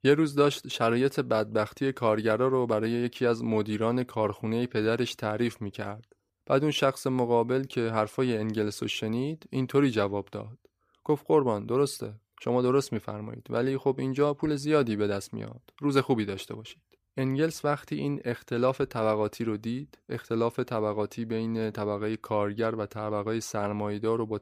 یه روز داشت شرایط بدبختی کارگرا رو برای یکی از مدیران کارخونه پدرش تعریف می بعد اون شخص مقابل که حرفای انگلس رو شنید اینطوری جواب داد. گفت قربان درسته شما درست میفرمایید ولی خب اینجا پول زیادی به دست میاد روز خوبی داشته باشید انگلس وقتی این اختلاف طبقاتی رو دید اختلاف طبقاتی بین طبقه کارگر و طبقه سرمایدار رو با